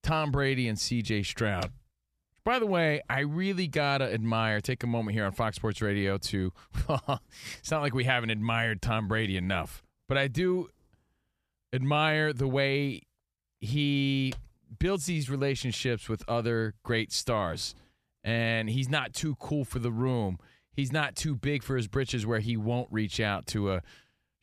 Tom Brady and CJ Stroud. By the way, I really gotta admire. Take a moment here on Fox Sports Radio to. it's not like we haven't admired Tom Brady enough, but I do admire the way he builds these relationships with other great stars. And he's not too cool for the room. He's not too big for his britches where he won't reach out to a